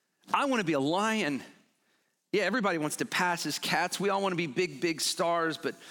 I wanna be a lion. Yeah, everybody wants to pass as cats. We all wanna be big, big stars, but